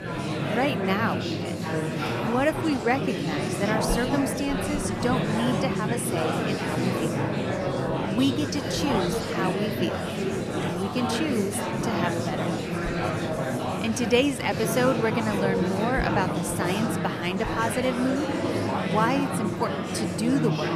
Right now, even? What if we recognize that our circumstances don't need to have a say in how we feel? We get to choose how we feel, and we can choose to have a better mood. In today's episode, we're going to learn more about the science behind a positive mood, why it's important to do the